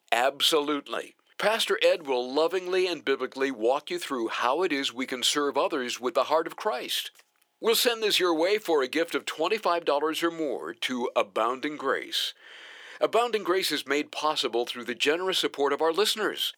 absolutely. Pastor Ed will lovingly and biblically walk you through how it is we can serve others with the heart of Christ. We'll send this your way for a gift of $25 or more to Abounding Grace. Abounding Grace is made possible through the generous support of our listeners.